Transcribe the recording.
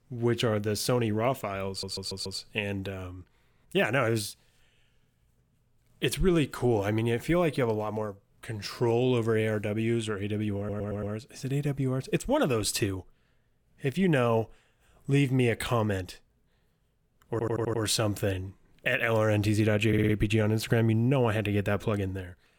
which are the Sony RAW files. And um, yeah, no, it was. It's really cool. I mean, I feel like you have a lot more control over ARWs or AWRs. Is it AWRs? It's one of those two. If you know, leave me a comment or something. At lrntz.jpg on Instagram, you know I had to get that plug in there.